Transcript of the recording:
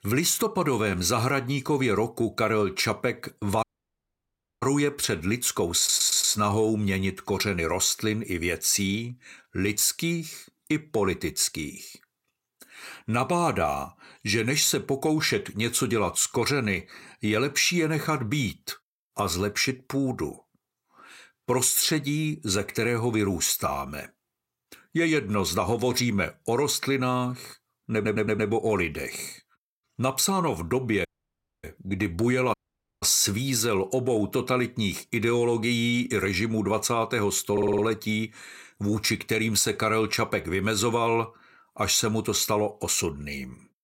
V listopadovém zahradníkově roku Karel Čapek varuje před lidskou snahou měnit kořeny rostlin i věcí, lidských i politických. Nabádá, že než se pokoušet něco dělat z kořeny, je lepší je nechat být a zlepšit půdu. Prostředí, ze kterého vyrůstáme. Je jedno, zda hovoříme o rostlinách nebo o lidech. Napsáno v době, kdy Bujela svízel obou totalitních ideologií režimu 20. století, vůči kterým se Karel Čapek vymezoval, až se mu to stalo osudným.